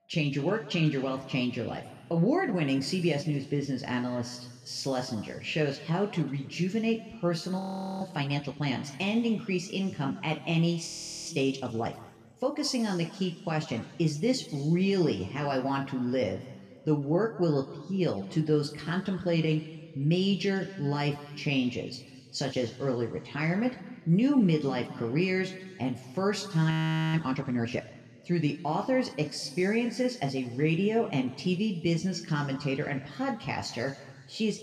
change your work change your wealth change your life Award winning CBS News business analyst Schlesinger shows how to rejuvenate personal financial plans and increase income at any stage of life. Focusing on the key question, is this really how I want to live? The work will appeal to those contemplating major life changes, such as early retirement, new midlife careers, and first time entrepreneurship. Through the author's experiences as a radio and TV business commentator and podcaster, she is